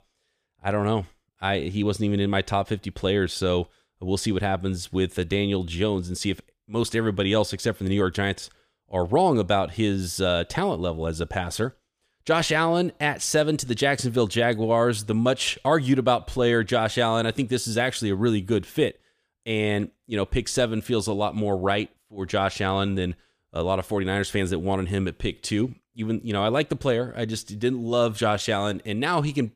I don't know I he wasn't even in my top 50 players so we'll see what happens with uh, Daniel Jones and see if most everybody else except for the New York Giants are wrong about his uh, talent level as a passer Josh Allen at seven to the Jacksonville Jaguars, the much argued about player, Josh Allen. I think this is actually a really good fit. And, you know, pick seven feels a lot more right for Josh Allen than a lot of 49ers fans that wanted him at pick two. Even, you know, I like the player. I just didn't love Josh Allen. And now he can